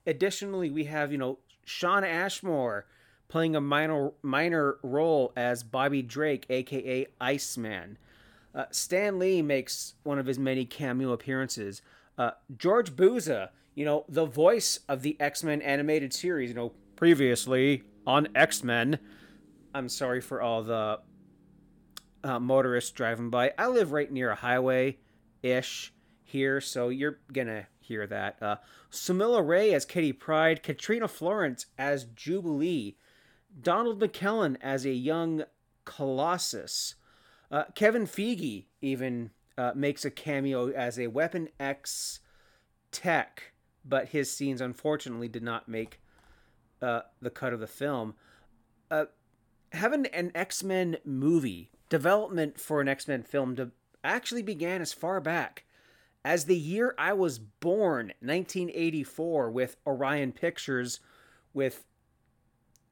Additionally, we have, you know, Sean Ashmore Playing a minor minor role as Bobby Drake, aka Iceman, uh, Stan Lee makes one of his many cameo appearances. Uh, George Buza, you know the voice of the X Men animated series, you know previously on X Men. I'm sorry for all the uh, motorists driving by. I live right near a highway ish here, so you're gonna hear that. Uh, Samila Ray as Kitty Pride, Katrina Florence as Jubilee. Donald McKellen as a young Colossus. Uh, Kevin Feige even uh, makes a cameo as a Weapon X tech. But his scenes, unfortunately, did not make uh, the cut of the film. Uh, having an X-Men movie, development for an X-Men film, to actually began as far back as the year I was born, 1984, with Orion Pictures with...